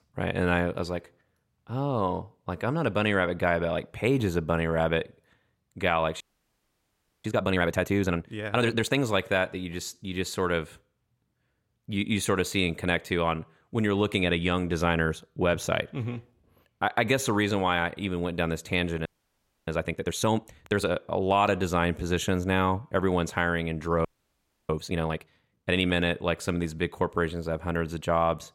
right? And I, I was like, "Oh, like I'm not a bunny rabbit guy, but like Paige is a bunny rabbit gal. Like she's got bunny rabbit tattoos, and I'm yeah. I don't know there's, there's things like that that you just you just sort of you, you sort of see and connect to on when you're looking at a young designer's website. Mm-hmm. I guess the reason why I even went down this tangent is I think that there's so, there's a, a lot of design positions now. Everyone's hiring in droves, you know, like at any minute, like some of these big corporations have hundreds of jobs